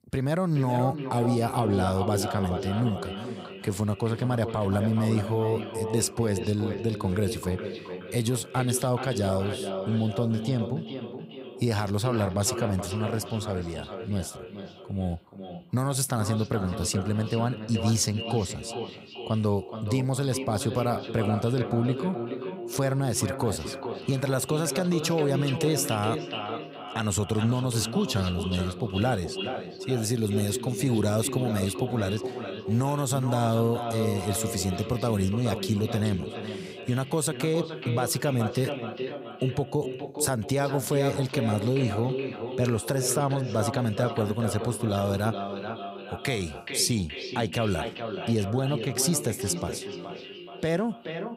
primero no había hablado básicamente nunca que fue una cosa que María Paula a mí me dijo después del, del Congreso, y fue, ellos han estado callados un montón de tiempo y dejarlos hablar básicamente es una responsabilidad nuestra, como no nos están haciendo preguntas, simplemente van y dicen cosas. Cuando dimos el espacio para preguntas del público, fueron a decir cosas. Y entre las cosas que han dicho, obviamente está, a nosotros no nos escuchan, a los medios populares, ¿sí? es decir, los medios configurados como medios populares no nos han dado eh, el suficiente protagonismo y aquí lo tenemos. Y una cosa que básicamente, un poco, Santiago fue el que más lo dijo, pero los tres estábamos básicamente de acuerdo con ese postulado era, ok, sí, hay que hablar y es bueno que exista este espacio, pero